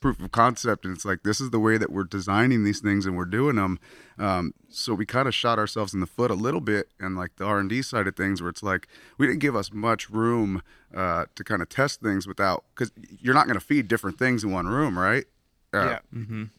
of concept, and it's like this is the way that we're designing these things and we're doing them. Um, so we kind of shot ourselves in the foot a little bit, and like the R and D side of things, where it's like we didn't give us much room uh, to kind of test things without, because you're not going to feed different things in one room, right? Uh, yeah.